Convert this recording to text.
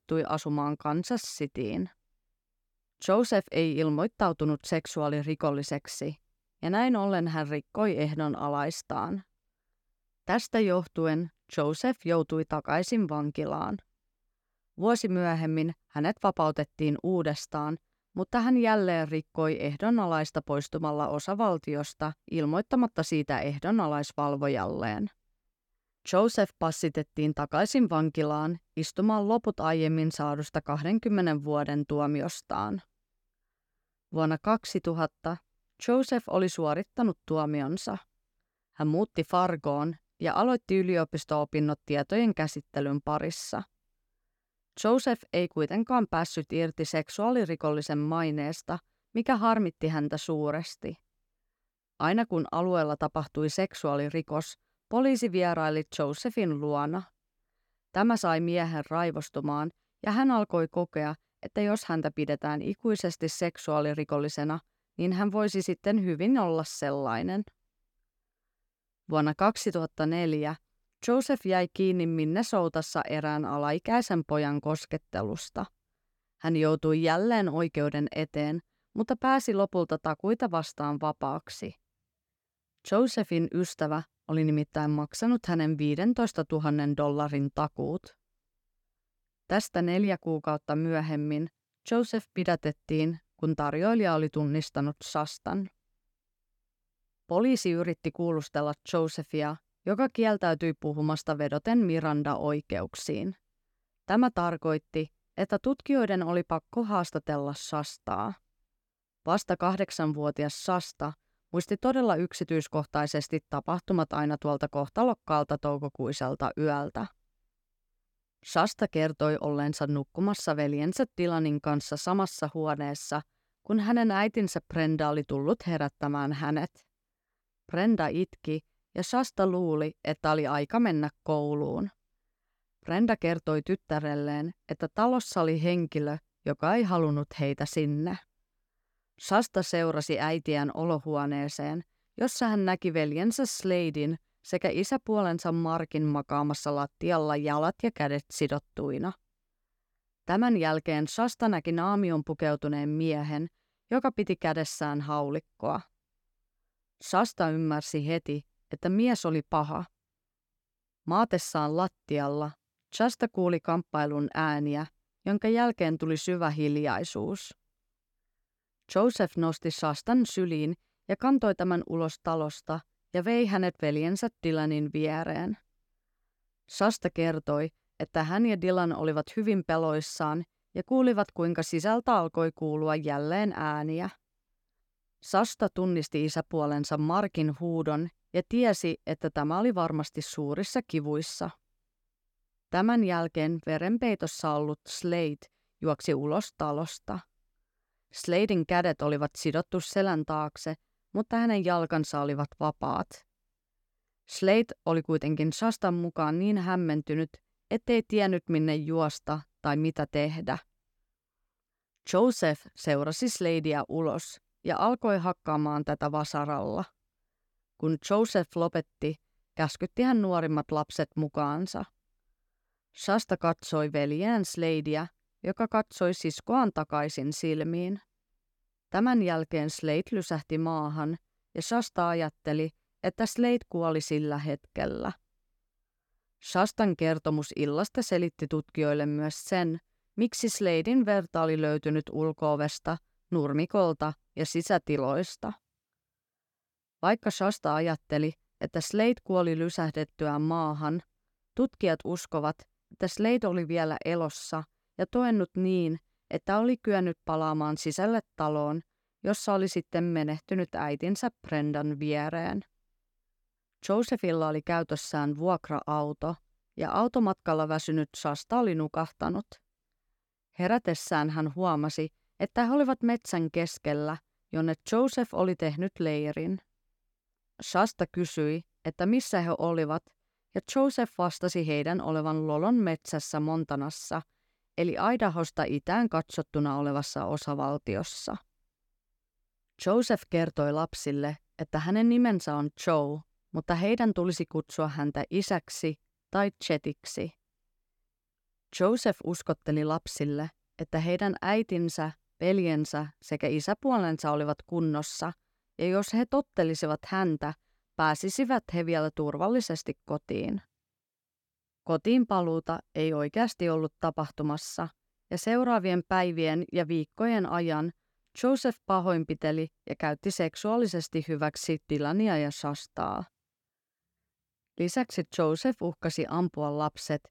asumaan Kansas Cityin. Joseph ei ilmoittautunut seksuaalirikolliseksi ja näin ollen hän rikkoi ehdonalaistaan. Tästä johtuen Joseph joutui takaisin vankilaan. Vuosi myöhemmin hänet vapautettiin uudestaan, mutta hän jälleen rikkoi ehdonalaista poistumalla osavaltiosta ilmoittamatta siitä ehdonalaisvalvojalleen. Joseph passitettiin takaisin vankilaan istumaan loput aiemmin saadusta 20 vuoden tuomiostaan. Vuonna 2000 Joseph oli suorittanut tuomionsa. Hän muutti Fargoon ja aloitti yliopisto-opinnot tietojen käsittelyn parissa. Joseph ei kuitenkaan päässyt irti seksuaalirikollisen maineesta, mikä harmitti häntä suuresti. Aina kun alueella tapahtui seksuaalirikos, poliisi vieraili Josephin luona. Tämä sai miehen raivostumaan ja hän alkoi kokea, että jos häntä pidetään ikuisesti seksuaalirikollisena, niin hän voisi sitten hyvin olla sellainen. Vuonna 2004 Joseph jäi kiinni minne soutassa erään alaikäisen pojan koskettelusta. Hän joutui jälleen oikeuden eteen, mutta pääsi lopulta takuita vastaan vapaaksi. Josephin ystävä oli nimittäin maksanut hänen 15 000 dollarin takuut. Tästä neljä kuukautta myöhemmin Joseph pidätettiin, kun tarjoilija oli tunnistanut Sastan. Poliisi yritti kuulustella Josephia joka kieltäytyi puhumasta vedoten Miranda-oikeuksiin. Tämä tarkoitti, että tutkijoiden oli pakko haastatella Sastaa. Vasta kahdeksanvuotias Sasta muisti todella yksityiskohtaisesti tapahtumat aina tuolta kohtalokkaalta toukokuiselta yöltä. Sasta kertoi olleensa nukkumassa veljensä Tilanin kanssa samassa huoneessa, kun hänen äitinsä Prenda oli tullut herättämään hänet. Prenda itki, ja Sasta luuli, että oli aika mennä kouluun. Brenda kertoi tyttärelleen, että talossa oli henkilö, joka ei halunnut heitä sinne. Sasta seurasi äitiään olohuoneeseen, jossa hän näki veljensä Sladein sekä isäpuolensa Markin makaamassa lattialla jalat ja kädet sidottuina. Tämän jälkeen Sasta näki naamion pukeutuneen miehen, joka piti kädessään haulikkoa. Sasta ymmärsi heti, että mies oli paha. Maatessaan Lattialla, Chasta kuuli kamppailun ääniä, jonka jälkeen tuli syvä hiljaisuus. Joseph nosti Sastan syliin ja kantoi tämän ulos talosta ja vei hänet veljensä Tilanin viereen. Sasta kertoi, että hän ja Dylan olivat hyvin peloissaan ja kuulivat, kuinka sisältä alkoi kuulua jälleen ääniä. Sasta tunnisti isäpuolensa Markin huudon, ja tiesi, että tämä oli varmasti suurissa kivuissa. Tämän jälkeen veren peitossa ollut Slade juoksi ulos talosta. Sladen kädet olivat sidottu selän taakse, mutta hänen jalkansa olivat vapaat. Slade oli kuitenkin sastan mukaan niin hämmentynyt, ettei tiennyt minne juosta tai mitä tehdä. Joseph seurasi Sladea ulos ja alkoi hakkaamaan tätä vasaralla. Kun Joseph lopetti, käskytti hän nuorimmat lapset mukaansa. Sasta katsoi veljään Sladea, joka katsoi siskoaan takaisin silmiin. Tämän jälkeen Slade lysähti maahan ja Sasta ajatteli, että Slade kuoli sillä hetkellä. Sastan kertomus illasta selitti tutkijoille myös sen, miksi Sladein verta oli löytynyt ulkoovesta, nurmikolta ja sisätiloista. Vaikka Shasta ajatteli, että Slate kuoli lysähdettyä maahan, tutkijat uskovat, että Slate oli vielä elossa ja toennut niin, että oli kyennyt palaamaan sisälle taloon, jossa oli sitten menehtynyt äitinsä Brendan viereen. Josephilla oli käytössään vuokra-auto ja automatkalla väsynyt Shasta oli nukahtanut. Herätessään hän huomasi, että he olivat metsän keskellä, jonne Joseph oli tehnyt leirin. Shasta kysyi, että missä he olivat, ja Joseph vastasi heidän olevan Lolon metsässä Montanassa, eli Aidahosta itään katsottuna olevassa osavaltiossa. Joseph kertoi lapsille, että hänen nimensä on Joe, mutta heidän tulisi kutsua häntä isäksi tai Chetiksi. Joseph uskotteli lapsille, että heidän äitinsä, peljensä sekä isäpuolensa olivat kunnossa ja jos he tottelisivat häntä, pääsisivät he vielä turvallisesti kotiin. Kotiin paluuta ei oikeasti ollut tapahtumassa, ja seuraavien päivien ja viikkojen ajan Joseph pahoinpiteli ja käytti seksuaalisesti hyväksi tilania ja sastaa. Lisäksi Joseph uhkasi ampua lapset,